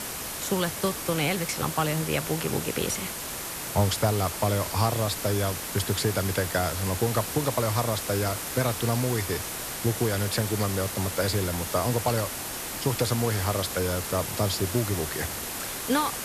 sulle tuttu, niin Elviksillä on paljon hyviä Pukivuukibiisejä. Onko tällä paljon harrastajia, pystyykö siitä mitenkään sanoa, kuinka, kuinka paljon harrastajia verrattuna muihin lukuja nyt sen kummemmin ottamatta esille, mutta onko paljon suhteessa muihin harrastajia, jotka tanssii puukivuukia? No